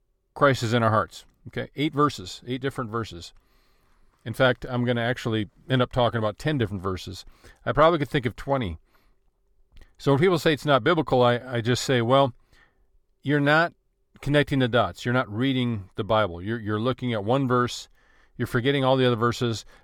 Christ is in our hearts. Okay. Eight verses. Eight different verses. In fact, I'm going to actually end up talking about 10 different verses. I probably could think of 20. So when people say it's not biblical, I, I just say, well, you're not connecting the dots. You're not reading the Bible. You're, you're looking at one verse. You're forgetting all the other verses